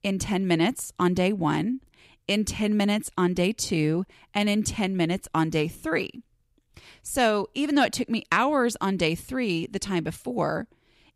in 10 minutes on day one. In 10 minutes on day two, and in 10 minutes on day three. So, even though it took me hours on day three, the time before,